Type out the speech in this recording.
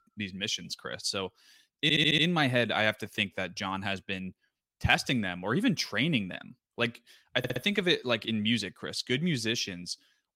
these missions, Chris. So, in my head, I have to think that John has been testing them or even training them. Like, I think of it like in music, Chris, good musicians.